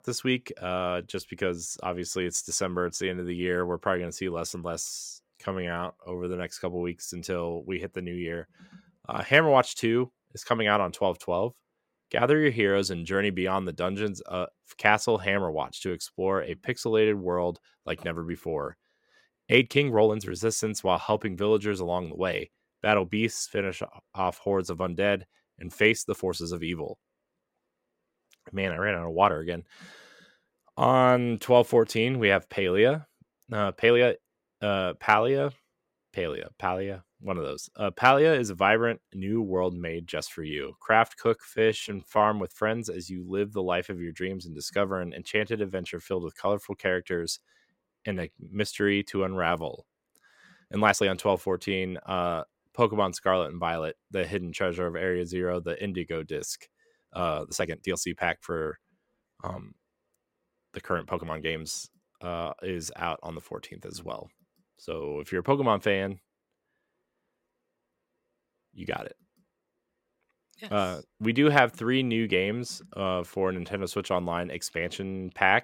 this week uh, just because obviously it's december it's the end of the year we're probably going to see less and less coming out over the next couple of weeks until we hit the new year uh, hammer watch 2 is coming out on 12-12 gather your heroes and journey beyond the dungeons of castle hammer watch to explore a pixelated world like never before aid king roland's resistance while helping villagers along the way battle beasts finish off hordes of undead and face the forces of evil. Man, I ran out of water again. On twelve fourteen, we have Palea, Palia, uh, Palia, Palea, uh, Palia. One of those. Uh, Palia is a vibrant new world made just for you. Craft, cook, fish, and farm with friends as you live the life of your dreams and discover an enchanted adventure filled with colorful characters and a mystery to unravel. And lastly, on twelve fourteen, uh. Pokemon Scarlet and Violet, The Hidden Treasure of Area Zero, The Indigo Disc, uh, the second DLC pack for um, the current Pokemon games uh, is out on the 14th as well. So if you're a Pokemon fan, you got it. Yes. Uh, we do have three new games uh, for Nintendo Switch Online expansion